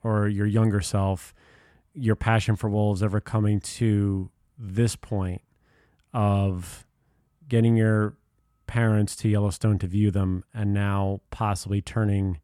or your younger self, your passion for wolves ever coming to this point of getting your parents to Yellowstone to view them, and now possibly turning